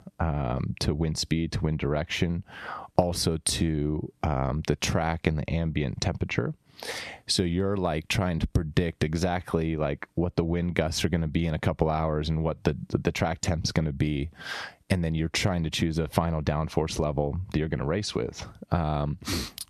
to wind speed to wind direction also to um, the track and the ambient temperature so you're like trying to predict exactly like what the wind gusts are going to be in a couple hours and what the the track temp is going to be and then you're trying to choose a final downforce level that you're going to race with um,